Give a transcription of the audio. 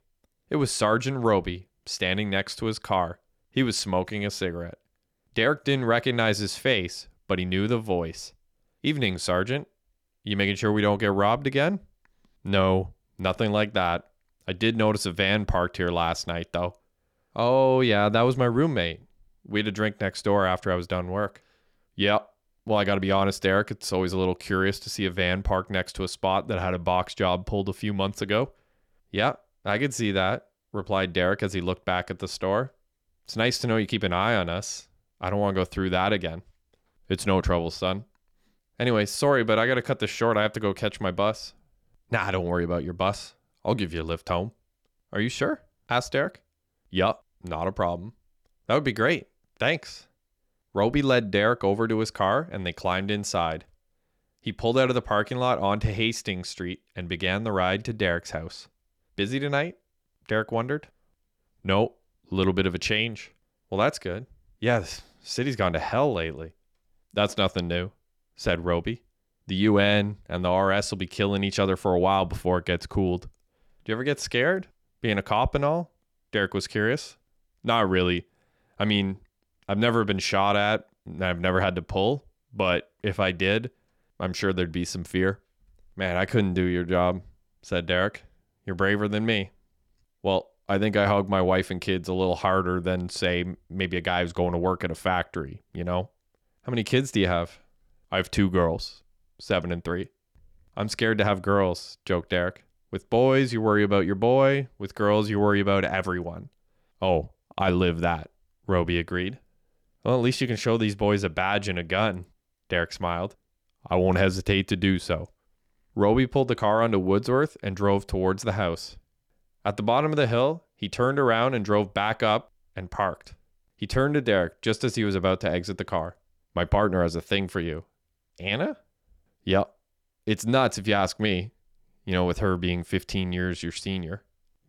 It was Sergeant Roby, standing next to his car. He was smoking a cigarette. Derek didn't recognize his face, but he knew the voice. Evening, sergeant. You making sure we don't get robbed again? No, nothing like that. I did notice a van parked here last night, though. Oh yeah, that was my roommate. We had a drink next door after I was done work. Yep. Yeah. Well I gotta be honest, Derek, it's always a little curious to see a van parked next to a spot that had a box job pulled a few months ago. Yeah, I could see that, replied Derek as he looked back at the store. It's nice to know you keep an eye on us. I don't want to go through that again. It's no trouble, son. Anyway, sorry, but I gotta cut this short, I have to go catch my bus. Nah, don't worry about your bus. I'll give you a lift home. Are you sure? asked Derek. Yup, not a problem. That would be great. Thanks. Roby led Derek over to his car and they climbed inside. He pulled out of the parking lot onto Hastings Street and began the ride to Derek's house. Busy tonight? Derek wondered. Nope. Little bit of a change. Well that's good. Yes, yeah, city's gone to hell lately. That's nothing new, said Roby. The UN and the RS will be killing each other for a while before it gets cooled. Do you ever get scared? Being a cop and all? Derek was curious. Not really. I mean, I've never been shot at and I've never had to pull, but if I did, I'm sure there'd be some fear. Man, I couldn't do your job, said Derek. You're braver than me. Well, I think I hug my wife and kids a little harder than say maybe a guy who's going to work at a factory, you know? How many kids do you have? I have two girls. Seven and three. I'm scared to have girls, joked Derek. With boys, you worry about your boy. With girls, you worry about everyone. Oh, I live that, Roby agreed. Well, at least you can show these boys a badge and a gun, Derek smiled. I won't hesitate to do so. Roby pulled the car onto Woodsworth and drove towards the house. At the bottom of the hill, he turned around and drove back up and parked. He turned to Derek just as he was about to exit the car. My partner has a thing for you. Anna? Yep. It's nuts if you ask me, you know, with her being 15 years your senior.